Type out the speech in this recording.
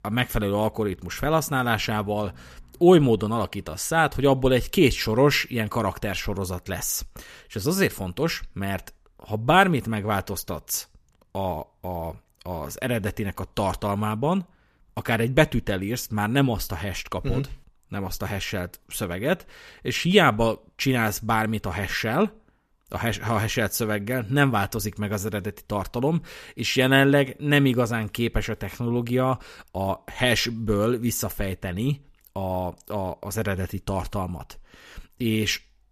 a megfelelő algoritmus felhasználásával oly módon alakítasz szát, hogy abból egy két soros ilyen karaktersorozat lesz. És ez azért fontos, mert ha bármit megváltoztatsz a, a, az eredetinek a tartalmában, Akár egy betűt elírsz, már nem azt a hash kapod, mm-hmm. nem azt a hashelt szöveget, és hiába csinálsz bármit a hessel, a hashelt szöveggel nem változik meg az eredeti tartalom, és jelenleg nem igazán képes a technológia a hashből visszafejteni a, a, az eredeti tartalmat. És